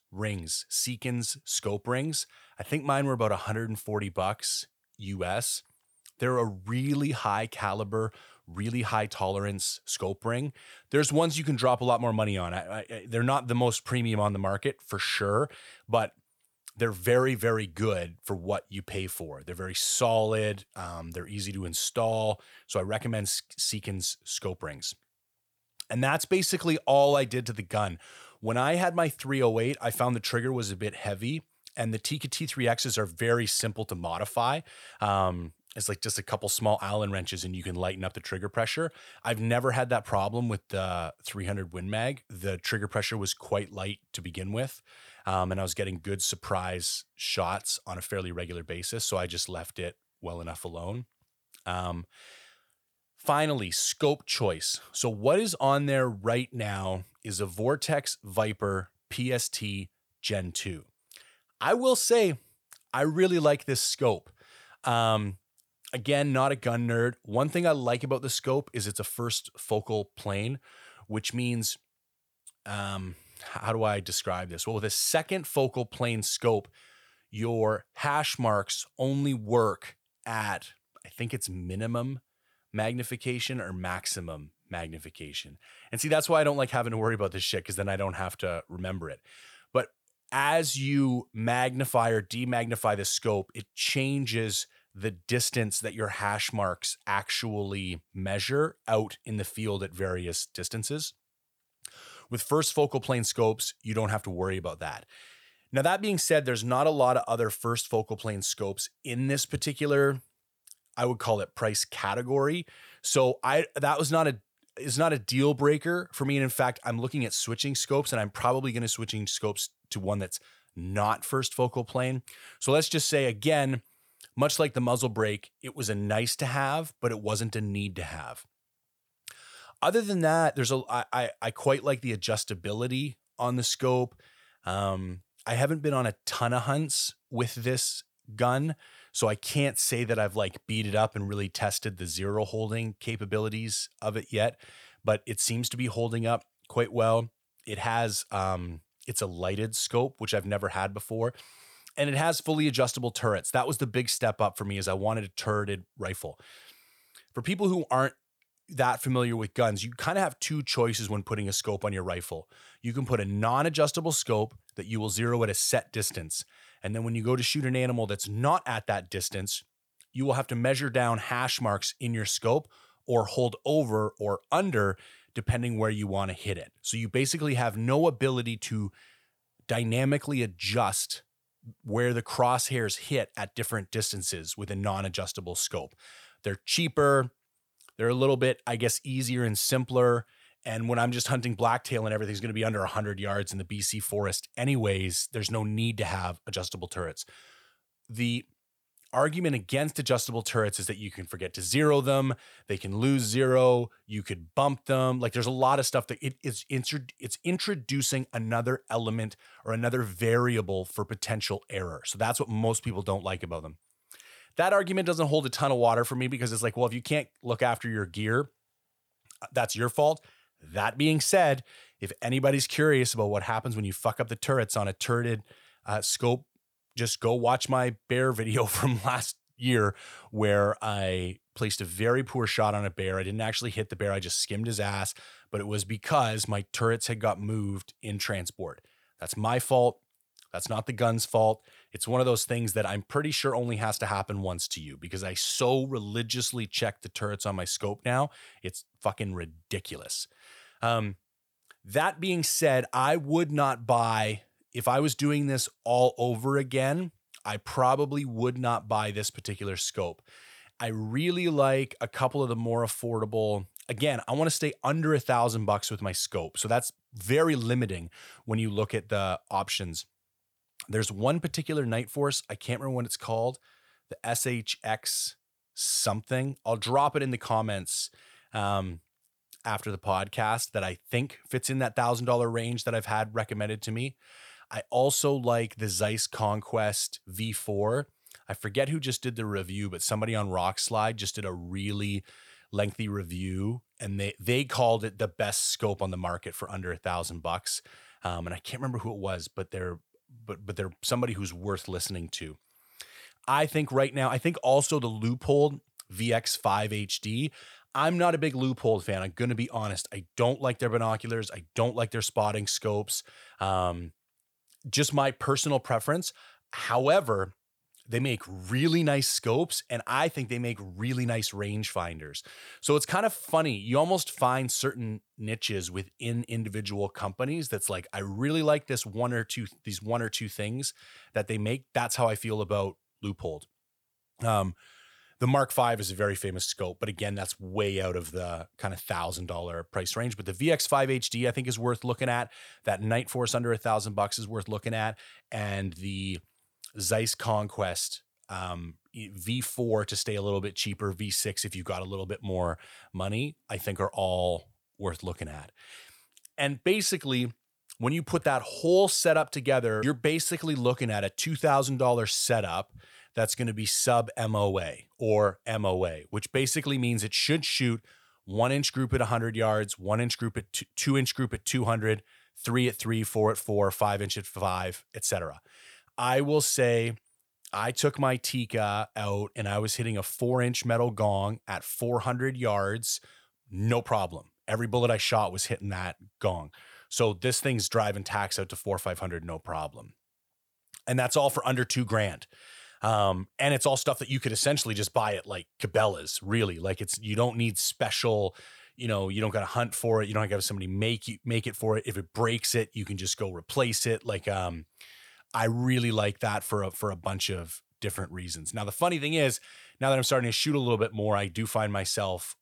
rings, Seekins scope rings. I think mine were about 140 bucks US. They're a really high caliber. Really high tolerance scope ring. There's ones you can drop a lot more money on. I, I, they're not the most premium on the market for sure, but they're very very good for what you pay for. They're very solid. Um, they're easy to install. So I recommend Seekins scope rings, and that's basically all I did to the gun. When I had my 308, I found the trigger was a bit heavy, and the t 3 xs are very simple to modify. Um, it's like just a couple small allen wrenches and you can lighten up the trigger pressure i've never had that problem with the 300 wind mag the trigger pressure was quite light to begin with um, and i was getting good surprise shots on a fairly regular basis so i just left it well enough alone um, finally scope choice so what is on there right now is a vortex viper pst gen 2 i will say i really like this scope um, Again, not a gun nerd. One thing I like about the scope is it's a first focal plane, which means, um, how do I describe this? Well, with a second focal plane scope, your hash marks only work at, I think it's minimum magnification or maximum magnification. And see, that's why I don't like having to worry about this shit, because then I don't have to remember it. But as you magnify or demagnify the scope, it changes the distance that your hash marks actually measure out in the field at various distances. With first focal plane scopes, you don't have to worry about that. Now that being said, there's not a lot of other first focal plane scopes in this particular I would call it price category. So I that was not a is not a deal breaker for me and in fact, I'm looking at switching scopes and I'm probably going to switching scopes to one that's not first focal plane. So let's just say again, much like the muzzle brake, it was a nice to have, but it wasn't a need to have. Other than that, there's a I, I quite like the adjustability on the scope. Um, I haven't been on a ton of hunts with this gun, so I can't say that I've like beat it up and really tested the zero holding capabilities of it yet. But it seems to be holding up quite well. It has um, it's a lighted scope, which I've never had before and it has fully adjustable turrets that was the big step up for me is i wanted a turreted rifle for people who aren't that familiar with guns you kind of have two choices when putting a scope on your rifle you can put a non-adjustable scope that you will zero at a set distance and then when you go to shoot an animal that's not at that distance you will have to measure down hash marks in your scope or hold over or under depending where you want to hit it so you basically have no ability to dynamically adjust where the crosshairs hit at different distances with a non adjustable scope. They're cheaper. They're a little bit, I guess, easier and simpler. And when I'm just hunting blacktail and everything's going to be under 100 yards in the BC forest, anyways, there's no need to have adjustable turrets. The Argument against adjustable turrets is that you can forget to zero them, they can lose zero, you could bump them. Like there's a lot of stuff that it is introdu- it's introducing another element or another variable for potential error. So that's what most people don't like about them. That argument doesn't hold a ton of water for me because it's like, well, if you can't look after your gear, that's your fault. That being said, if anybody's curious about what happens when you fuck up the turrets on a turreted uh, scope, just go watch my bear video from last year where I placed a very poor shot on a bear. I didn't actually hit the bear, I just skimmed his ass, but it was because my turrets had got moved in transport. That's my fault. That's not the gun's fault. It's one of those things that I'm pretty sure only has to happen once to you because I so religiously check the turrets on my scope now. It's fucking ridiculous. Um, that being said, I would not buy if I was doing this all over again I probably would not buy this particular scope I really like a couple of the more affordable again I want to stay under a thousand bucks with my scope so that's very limiting when you look at the options there's one particular night force I can't remember what it's called the SHx something I'll drop it in the comments um. After the podcast, that I think fits in that thousand dollar range that I've had recommended to me. I also like the Zeiss Conquest V4. I forget who just did the review, but somebody on Rock Slide just did a really lengthy review and they they called it the best scope on the market for under a thousand bucks. Um, and I can't remember who it was, but they're but but they're somebody who's worth listening to. I think right now, I think also the loophole VX5HD. I'm not a big loophole fan. I'm going to be honest. I don't like their binoculars. I don't like their spotting scopes. Um, just my personal preference. However, they make really nice scopes and I think they make really nice range finders. So it's kind of funny. You almost find certain niches within individual companies. That's like, I really like this one or two, these one or two things that they make. That's how I feel about loophole. Um, the Mark V is a very famous scope, but again, that's way out of the kind of thousand dollar price range. But the VX5 HD, I think, is worth looking at. That Night Force under a thousand bucks is worth looking at. And the Zeiss Conquest, um, V4 to stay a little bit cheaper, V6 if you've got a little bit more money, I think are all worth looking at. And basically, when you put that whole setup together you're basically looking at a $2000 setup that's going to be sub-moa or moa which basically means it should shoot one inch group at 100 yards one inch group at two, two inch group at 200 three at three four at four five inch at five etc i will say i took my tika out and i was hitting a four inch metal gong at 400 yards no problem Every bullet I shot was hitting that gong. So this thing's driving tax out to four or 500, no problem. And that's all for under two grand. Um, and it's all stuff that you could essentially just buy it like Cabela's really like it's, you don't need special, you know, you don't got to hunt for it. You don't have somebody make you make it for it. If it breaks it, you can just go replace it. Like um, I really like that for a, for a bunch of different reasons. Now, the funny thing is now that I'm starting to shoot a little bit more, I do find myself,